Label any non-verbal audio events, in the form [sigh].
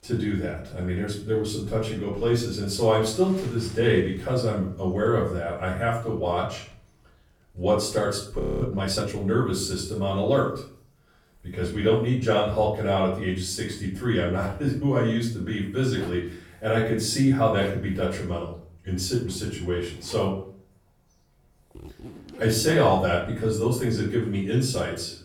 to do that. I mean, there's there were some touch and go places. And so I'm still to this day, because I'm aware of that, I have to watch what starts putting my central nervous system on alert. Because we don't need John Hulking out at the age of 63. I'm not [laughs] who I used to be physically. And I could see how that could be detrimental in certain situations. So I say all that because those things have given me insights